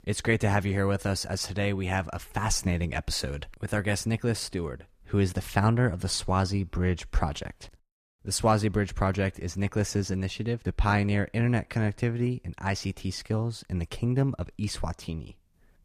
It's great to have you here with us as today we have a fascinating episode with our guest, Nicholas Stewart, who is the founder of the Swazi Bridge Project. The Swazi Bridge Project is Nicholas's initiative to pioneer internet connectivity and ICT skills in the kingdom of Iswatini.